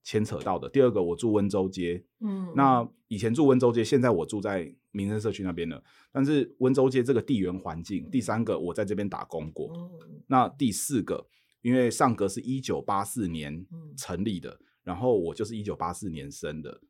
牵扯到的第二个，我住温州街，嗯，那以前住温州街，现在我住在民生社区那边了。但是温州街这个地缘环境、嗯，第三个，我在这边打工过、嗯，那第四个，因为上个是一九八四年成立的、嗯，然后我就是一九八四年生的